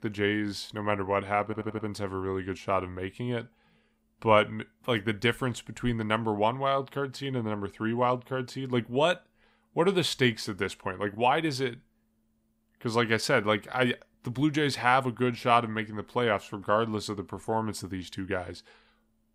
the Jays no matter what happens have a really good shot of making it but like the difference between the number one wild card scene and the number three wild card scene like what what are the stakes at this point? like why does it because like I said, like I the Blue Jays have a good shot of making the playoffs regardless of the performance of these two guys.